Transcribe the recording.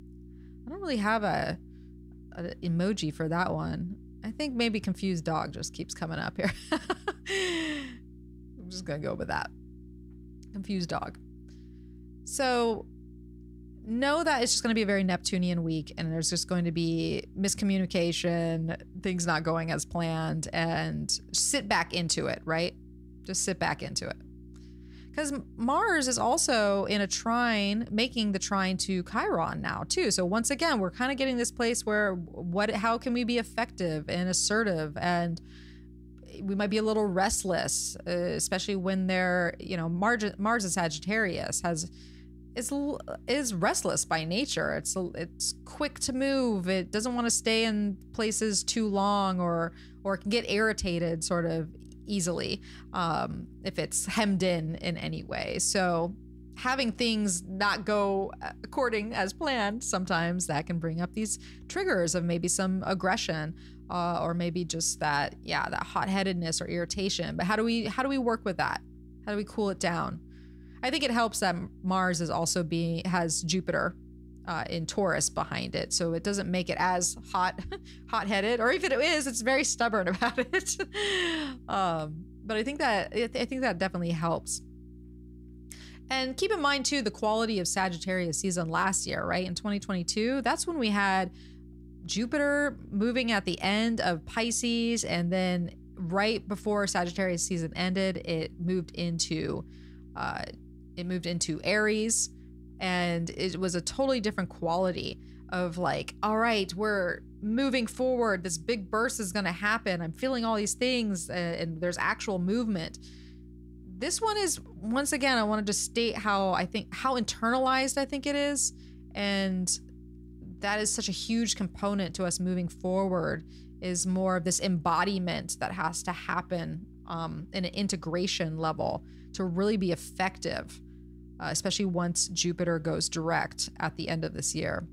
I don't really have a, a emoji for that one. I think maybe confused dog just keeps coming up here. I'm just going to go with that confused dog so know that it's just going to be a very neptunian week and there's just going to be miscommunication things not going as planned and sit back into it right just sit back into it because mars is also in a trine making the trine to chiron now too so once again we're kind of getting this place where what how can we be effective and assertive and we might be a little restless especially when they're you know margin, mars and sagittarius has is is restless by nature it's, it's quick to move it doesn't want to stay in places too long or or it can get irritated sort of easily um, if it's hemmed in in any way so having things not go according as planned sometimes that can bring up these triggers of maybe some aggression uh, or maybe just that, yeah, that hot headedness or irritation. But how do we how do we work with that? How do we cool it down? I think it helps that Mars is also being has Jupiter uh, in Taurus behind it, so it doesn't make it as hot, hot headed. Or if it is, it's very stubborn about it. um, But I think that I think that definitely helps. And keep in mind too, the quality of Sagittarius season last year, right in 2022. That's when we had jupiter moving at the end of pisces and then right before sagittarius season ended it moved into uh it moved into aries and it was a totally different quality of like all right we're moving forward this big burst is gonna happen i'm feeling all these things and, and there's actual movement this one is once again i wanted to state how i think how internalized i think it is and that is such a huge component to us moving forward, is more of this embodiment that has to happen um, in an integration level to really be effective, uh, especially once Jupiter goes direct at the end of this year.